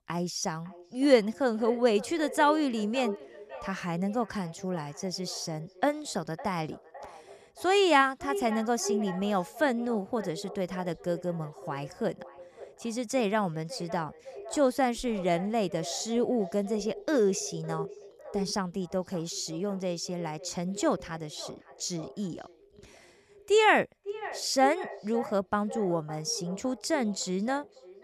哀伤、怨恨和委屈的遭遇里面，他还能够看出来这是神恩手的带领，所以啊，他才能够心里没有愤怒，或者是对他的哥哥们怀恨其实这也让我们知道，就算是人类的失误跟这些恶行呢，但上帝都可以使用这些来成就他的旨旨意哦。第二。神如何帮助我们行出正直呢